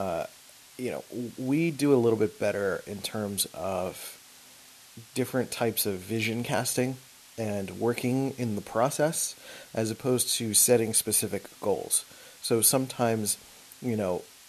you know, we do a little bit better in terms of different types of vision casting and working in the process as opposed to setting specific goals. So sometimes, you know.